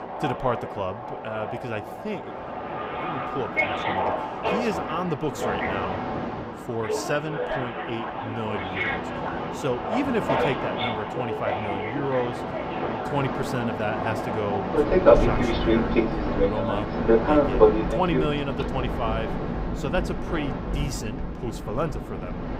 to depart the club. Uh, because i think, let me pull up the actual number. he is on the books right now. For 7.8 million euros. So even if we take that number, 25 million euros, 20% of that has to go to Bashak Shahir Roma. They get 20 million of the 25. So that's a pretty decent plus for them,